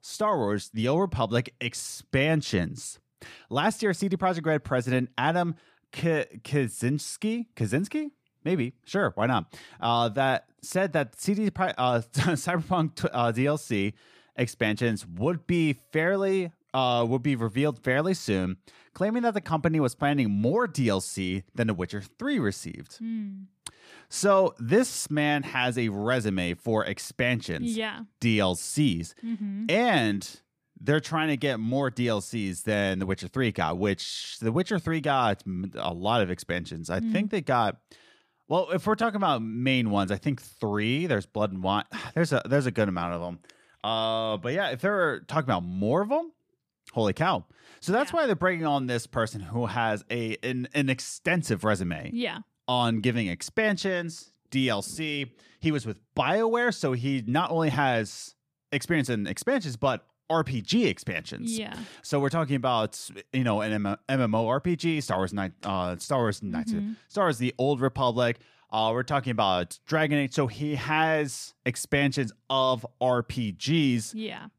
Star Wars The Old Republic expansions Last year CD Project Red president Adam K- Kaczynski? Kaczynski? maybe, sure, why not? Uh, that said, that CD uh, Cyberpunk uh, DLC expansions would be fairly uh, would be revealed fairly soon, claiming that the company was planning more DLC than The Witcher Three received. Mm. So this man has a resume for expansions, yeah, DLCs, mm-hmm. and they're trying to get more dlc's than the witcher 3 got which the witcher 3 got a lot of expansions i mm-hmm. think they got well if we're talking about main ones i think three there's blood and wine there's a there's a good amount of them uh but yeah if they're talking about more of them holy cow so that's yeah. why they're bringing on this person who has a an, an extensive resume yeah. on giving expansions dlc he was with bioware so he not only has experience in expansions but rpg expansions yeah so we're talking about you know an M- mmo rpg star wars night uh star wars mm-hmm. Ninth- star wars the old republic uh we're talking about dragon age so he has expansions of rpgs yeah